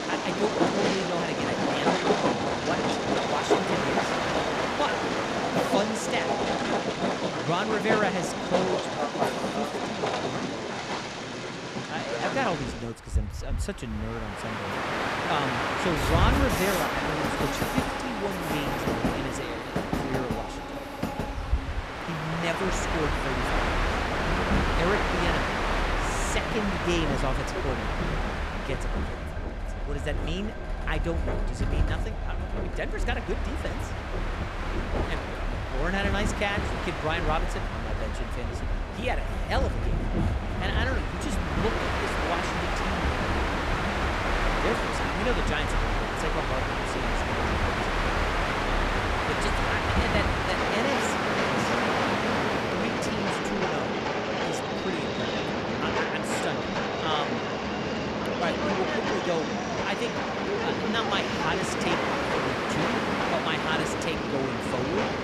I, I don't totally know how to get a handle on what Washington is, but fun stat. Ron Rivera has coached, I think it's 51. I've got all these notes because I'm, I'm such a nerd on Sundays. Um, so Ron Rivera, I believe, has coached 51 games in the in his uh, career at Washington. He'd never scored 35 points. Eric Bieniemy, second game as offensive coordinator, gets up to 35 points. What does that mean? I don't know. Does it mean nothing? I, don't, I mean, Denver's got a good defense. And McLaurin had a nice catch. The kid, Brian Robinson, on my bench in fantasy, he had a hell of a game. And I don't know, you just look at this Washington team and you're like, ooh, they're frisky. We know the Giants are going down. Saquon Barkley, we'll see on his knee injury. Hope he's okay. Um, but just I, I, that that NFC East with three teams 2 0 is pretty incredible to me. I, I'm stunned at that. Um, all right, we will quickly go. I think uh, not my hottest take for week two but my hottest take going forward